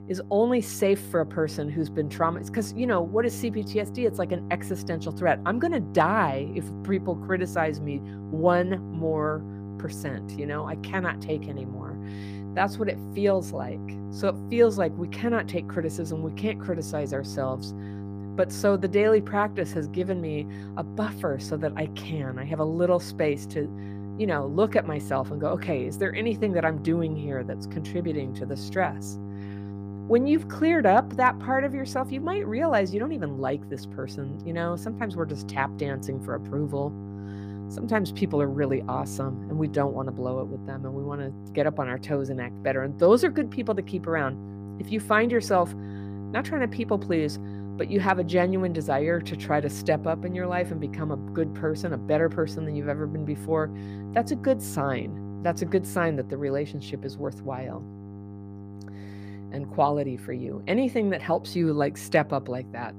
is only safe for a person who's been traumatized because you know what is CPTSD? It's like an existential threat. I'm gonna die if people criticize me one more percent. you know I cannot take more. That's what it feels like. So it feels like we cannot take criticism. we can't criticize ourselves. But so the daily practice has given me a buffer so that I can, I have a little space to, you know look at myself and go, okay, is there anything that I'm doing here that's contributing to the stress? When you've cleared up that part of yourself, you might realize you don't even like this person. You know, sometimes we're just tap dancing for approval. Sometimes people are really awesome and we don't want to blow it with them and we want to get up on our toes and act better. And those are good people to keep around. If you find yourself not trying to people please, but you have a genuine desire to try to step up in your life and become a good person, a better person than you've ever been before, that's a good sign. That's a good sign that the relationship is worthwhile and quality for you anything that helps you like step up like that